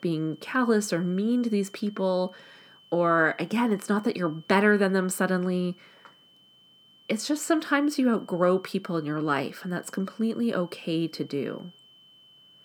being callous or mean to these people. Or again, it's not that you're better than them suddenly. It's just sometimes you outgrow people in your life, and that's completely okay to do.